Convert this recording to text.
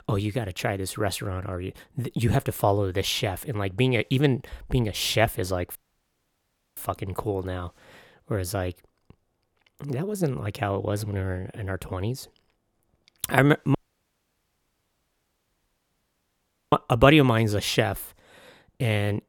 oh, you got to try this restaurant or you th- you have to follow this chef. And like being a even being a chef is like fucking cool now. Whereas like that wasn't like how it was when we were in our 20s. I'm, a buddy of mine's a chef and